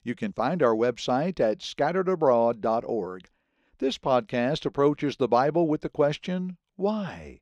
You can find our website at scatteredabroad.org. This podcast approaches the Bible with the question, Why?